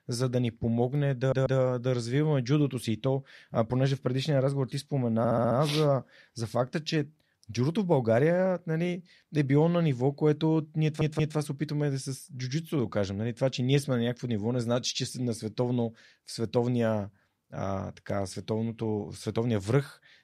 за да ни помогне да, да, развиваме джудото си? И то, понеже в предишния разговор ти спомена за, за факта, че Джурото в България нали, е било на ниво, което ние това се опитваме да с джуджицу да кажем. Нали? това, че ние сме на някакво ниво, не значи, че сме на световно, в световния, а, така, световното, в световния връх